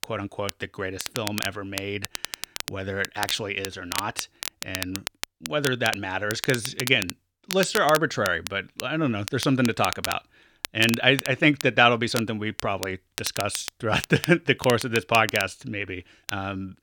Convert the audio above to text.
quote unquote the greatest film ever made whether it actually is or not and whether that matters because again lists are arbitrary but i don't know there's something to talk about and I, I think that that'll be something we probably discuss throughout the, the course of this podcast, maybe. Um,